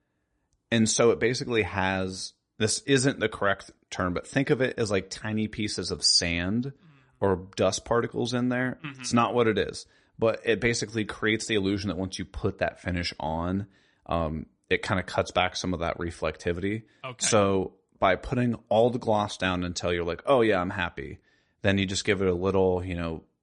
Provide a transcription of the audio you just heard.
and so it basically has this isn't the correct term but think of it as like tiny pieces of sand mm-hmm. or dust particles in there mm-hmm. it's not what it is but it basically creates the illusion that once you put that finish on um, it kind of cuts back some of that reflectivity okay. so by putting all the gloss down until you're like oh yeah i'm happy then you just give it a little you know